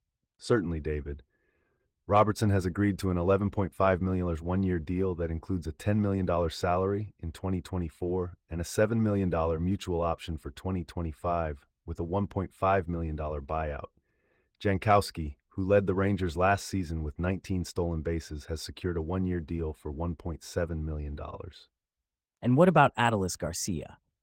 Certainly, David. Robertson has agreed to an $11.5 million one year deal that includes a $10 million salary in 2024 and a $7 million mutual option for 2025 with a $1.5 million buyout. Jankowski, who led the Rangers last season with 19 stolen bases, has secured a one year deal for $1.7 million. And what about Atalus Garcia?